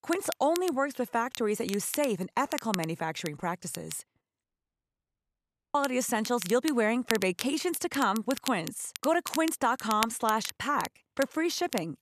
Quince only works with factories that use safe and ethical manufacturing practices. high-quality essentials you'll be wearing for vacations to come with Quince. Go to quince.com/pack for free shipping